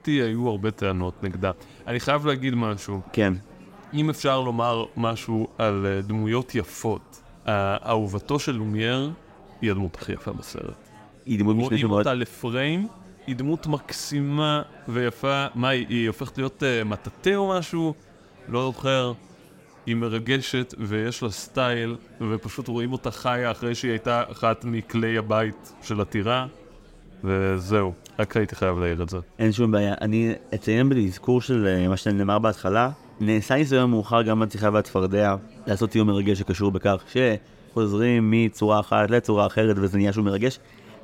היו הרבה טענות נגדה. אני חייב להגיד משהו. כן. אם אפשר לומר משהו על uh, דמויות יפות... אה... אהובתו של לומייר היא הדמות הכי יפה בסרט. היא דמות משנה שמות... רואים אותה לפריים, היא דמות מקסימה ויפה, מה, היא היא הופכת להיות אה... Uh, מטאטא או משהו? לא זוכר, היא מרגשת, ויש לה סטייל, ופשוט רואים אותה חיה אחרי שהיא הייתה אחת מכלי הבית של הטירה, וזהו, רק הייתי חייב להעיר את זה. אין שום בעיה, אני אציין בלי באזכור של מה ממה שנאמר בהתחלה, נעשה ניסיון מאוחר גם בנציחה והצפרדע. לעשות סיום מרגש שקשור בכך שחוזרים מצורה אחת לצורה אחרת וזה נהיה שהוא מרגש